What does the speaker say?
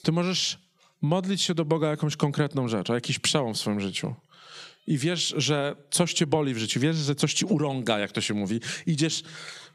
ty możesz modlić się do Boga o jakąś konkretną rzecz, o jakiś przełom w swoim życiu. I wiesz, że coś cię boli w życiu. Wiesz, że coś ci urąga, jak to się mówi. Idziesz